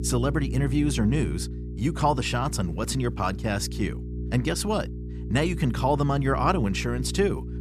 celebrity interviews or news, you call the shots on what's in your podcast queue. And guess what? Now you can call them on your auto insurance too